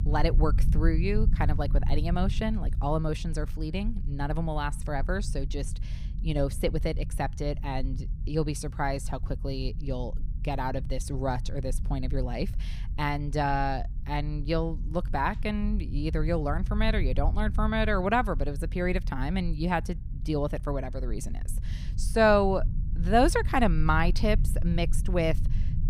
let it work through you kind of like with any emotion. like all emotions are fleeting. none of them will last forever. So just you know sit with it, accept it and you'll be surprised how quickly you'll get out of this rut or this point of your life and uh, and you'll look back and either you'll learn from it or you don't learn from it or whatever, but it was a period of time and you had to deal with it for whatever the reason is. So those are kind of my tips mixed with,